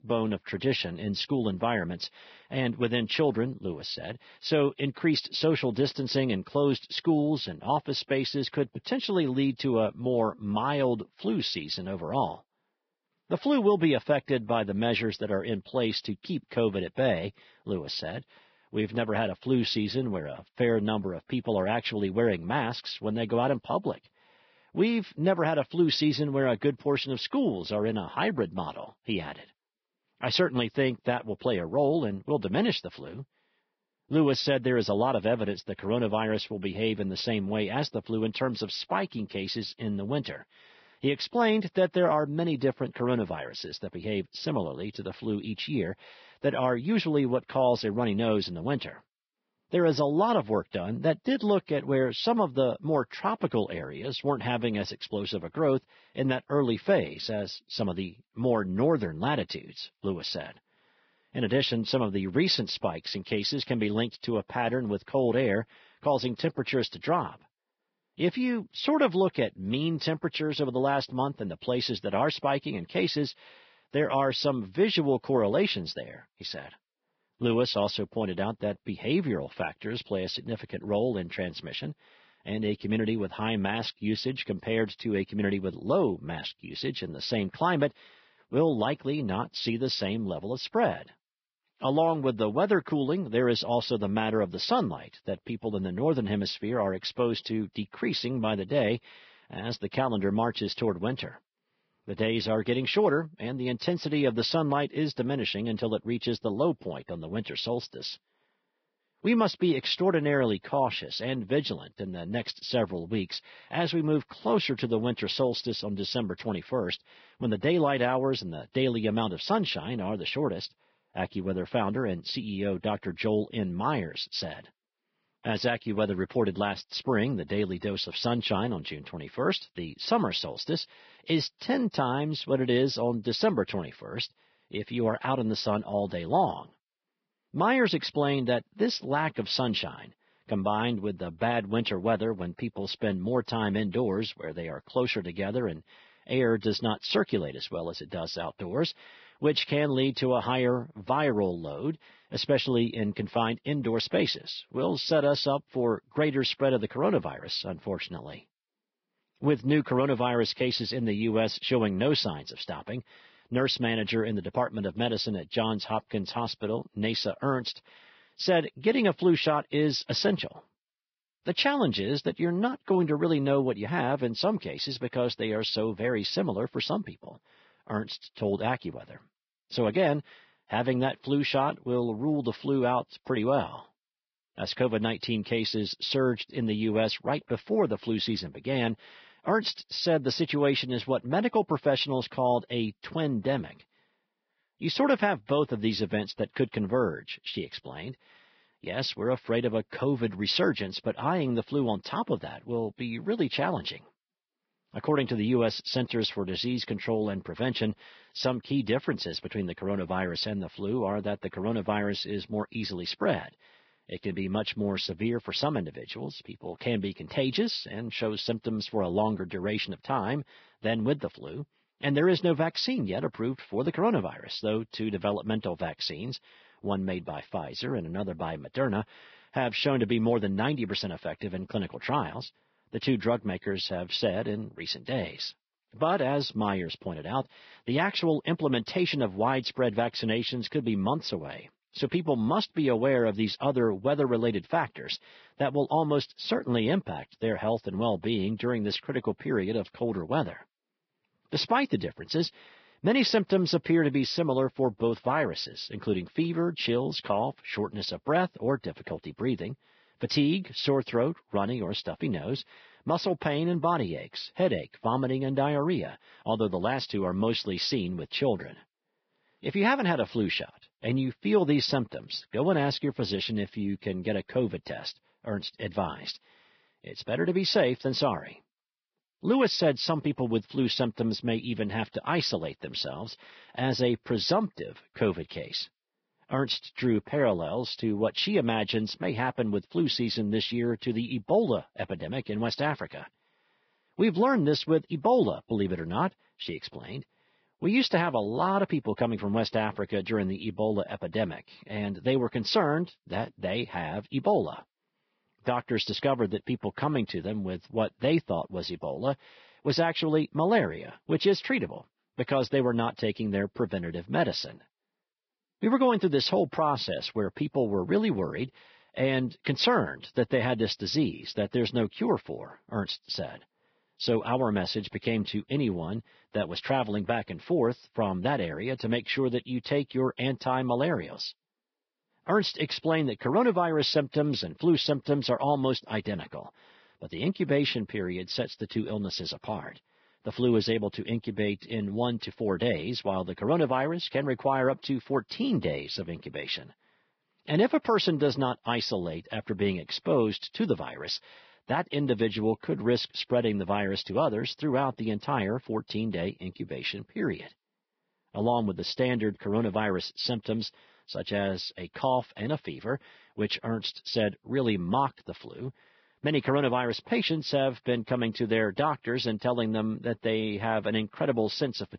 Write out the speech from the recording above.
of tradition in school environments and within children, Lewis said, so increased social distancing in closed schools and office spaces could potentially lead to a more mild flu season overall. The flu will be affected by the measures that are in place to keep COVID at bay, Lewis said. We've never had a flu season where a fair number of people are actually wearing masks when they go out in public. We've never had a flu season where a good portion of schools are in a hybrid model, he added. I certainly think that will play a role and will diminish the flu. Lewis said there is a lot of evidence the coronavirus will behave in the same way as the flu in terms of spiking cases in the winter. He explained that there are many different coronaviruses that behave similarly to the flu each year, that are usually what cause a runny nose in the winter. There is a lot of work done that did look at where some of the more tropical areas weren't having as explosive a growth in that early phase as some of the more northern latitudes, Lewis said. In addition, some of the recent spikes in cases can be linked to a pattern with cold air causing temperatures to drop. If you sort of look at mean temperatures over the last month and the places that are spiking in cases, there are some visual correlations there, he said. Lewis also pointed out that behavioral factors play a significant role in transmission, and a community with high mask usage compared to a community with low mask usage in the same climate will likely not see the same level of spread. Along with the weather cooling, there is also the matter of the sunlight that people in the northern hemisphere are exposed to decreasing by the day as the calendar marches toward winter. The days are getting shorter, and the intensity of the sunlight is diminishing until it reaches the low point on the winter solstice. We must be extraordinarily cautious and vigilant in the next several weeks as we move closer to the winter solstice on December 21st, when the daylight hours and the daily amount of sunshine are the shortest. AccuWeather founder and CEO Dr. Joel N. Myers said. As AccuWeather reported last spring, the daily dose of sunshine on June 21st, the summer solstice, is 10 times what it is on December 21st if you are out in the sun all day long. Myers explained that this lack of sunshine, combined with the bad winter weather when people spend more time indoors where they are closer together and Air does not circulate as well as it does outdoors, which can lead to a higher viral load, especially in confined indoor spaces. Will set us up for greater spread of the coronavirus, unfortunately. With new coronavirus cases in the U.S. showing no signs of stopping, nurse manager in the Department of Medicine at Johns Hopkins Hospital, NASA Ernst, said getting a flu shot is essential. The challenge is that you're not going to really know what you have in some cases because they are so very similar for some people, Ernst told AccuWeather. So again, having that flu shot will rule the flu out pretty well. As COVID-19 cases surged in the U.S. right before the flu season began, Ernst said the situation is what medical professionals called a twendemic. You sort of have both of these events that could converge, she explained. Yes, we're afraid of a COVID resurgence, but eyeing the flu on top of that will be really challenging. According to the U.S. Centers for Disease Control and Prevention, some key differences between the coronavirus and the flu are that the coronavirus is more easily spread. It can be much more severe for some individuals. People can be contagious and show symptoms for a longer duration of time than with the flu. And there is no vaccine yet approved for the coronavirus, though two developmental vaccines. One made by Pfizer and another by Moderna, have shown to be more than 90% effective in clinical trials, the two drug makers have said in recent days. But as Myers pointed out, the actual implementation of widespread vaccinations could be months away, so people must be aware of these other weather related factors that will almost certainly impact their health and well being during this critical period of colder weather. Despite the differences, many symptoms appear to be similar for both viruses including fever chills cough shortness of breath or difficulty breathing fatigue sore throat runny or stuffy nose muscle pain and body aches headache vomiting and diarrhea although the last two are mostly seen with children if you haven't had a flu shot and you feel these symptoms go and ask your physician if you can get a covid test ernst advised it's better to be safe than sorry Lewis said some people with flu symptoms may even have to isolate themselves as a presumptive COVID case. Ernst drew parallels to what she imagines may happen with flu season this year to the Ebola epidemic in West Africa. We've learned this with Ebola, believe it or not, she explained. We used to have a lot of people coming from West Africa during the Ebola epidemic, and they were concerned that they have Ebola. Doctors discovered that people coming to them with what they thought was Ebola was actually malaria, which is treatable because they were not taking their preventative medicine. We were going through this whole process where people were really worried and concerned that they had this disease that there's no cure for, Ernst said. So our message became to anyone that was traveling back and forth from that area to make sure that you take your anti malarials. Ernst explained that coronavirus symptoms and flu symptoms are almost identical, but the incubation period sets the two illnesses apart. The flu is able to incubate in one to four days, while the coronavirus can require up to 14 days of incubation. And if a person does not isolate after being exposed to the virus, that individual could risk spreading the virus to others throughout the entire 14 day incubation period. Along with the standard coronavirus symptoms, such as a cough and a fever which Ernst said really mock the flu many coronavirus patients have been coming to their doctors and telling them that they have an incredible sense of